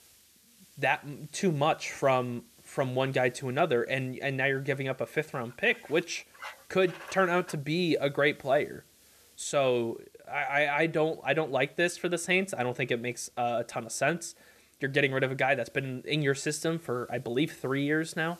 that too much from, from one guy to another. And, and now you're giving up a fifth round pick, which could turn out to be a great player. So I, I don't I don't like this for the Saints. I don't think it makes uh, a ton of sense. You're getting rid of a guy that's been in your system for I believe three years now.